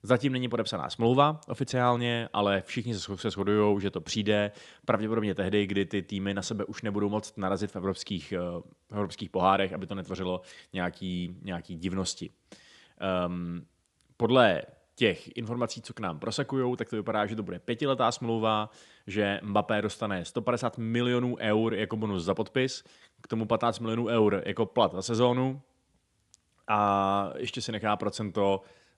Zatím není podepsaná smlouva oficiálně, ale všichni se shodují, že to přijde. Pravděpodobně tehdy, kdy ty týmy na sebe už nebudou moc narazit v evropských, evropských pohárech, aby to netvořilo nějaký, nějaký divnosti. Um, podle těch informací, co k nám prosakují, tak to vypadá, že to bude pětiletá smlouva, že Mbappé dostane 150 milionů eur jako bonus za podpis, k tomu 15 milionů eur jako plat za sezónu a ještě si nechá procento